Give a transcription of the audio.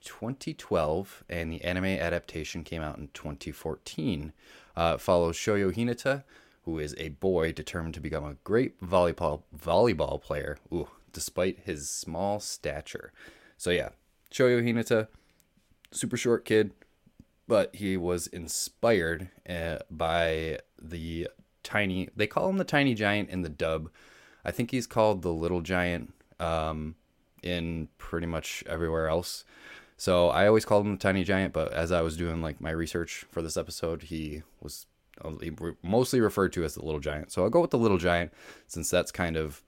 and the anime adaptation came out in 2014. Uh, it follows Shoyo Hinata, who is a boy determined to become a great volleyball, volleyball player. Ooh despite his small stature. So yeah, Chōyō Hinata super short kid, but he was inspired uh, by the tiny they call him the tiny giant in the dub. I think he's called the little giant um, in pretty much everywhere else. So I always called him the tiny giant, but as I was doing like my research for this episode, he was only, re- mostly referred to as the little giant. So I'll go with the little giant since that's kind of